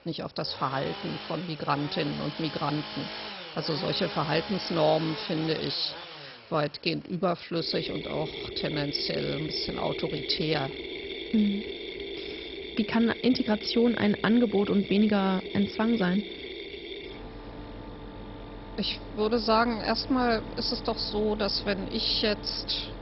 nicht auf das Verhalten von Migrantinnen und Migranten. Also solche Verhaltensnormen finde ich weitgehend überflüssig und auch tendenziell ein bisschen autoritär. Wie kann Integration ein Angebot und weniger ein Zwang sein? Ich würde sagen, erstmal ist es doch so, dass wenn ich jetzt